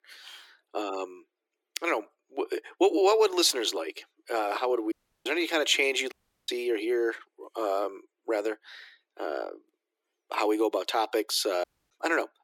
Um, I don't know what what, what would listeners like? Uh, how would we? there any kind of change you'd see or hear? Um, rather, uh, how we go about topics? Uh, I don't